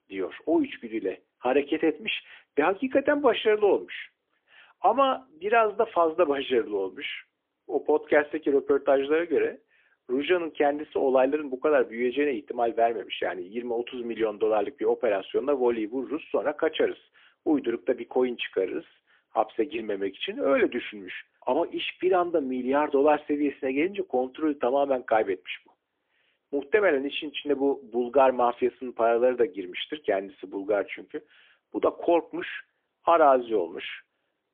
diyor. O üçgüdüyle hareket etmiş ve hakikaten başarılı olmuş. Ama biraz da fazla başarılı olmuş. O podcast'teki röportajlara göre Ruja'nın kendisi olayların bu kadar büyüyeceğine ihtimal vermemiş. Yani 20-30 milyon dolarlık bir operasyonda voley vururuz sonra kaçarız. Uydurukta bir coin çıkarırız hapse girmemek için öyle düşünmüş. Ama iş bir anda milyar dolar seviyesine gelince kontrolü tamamen kaybetmiş bu. Muhtemelen işin içinde bu Bulgar mafyasının paraları da girmiştir. Kendisi Bulgar çünkü. Bu da korkmuş, arazi olmuş.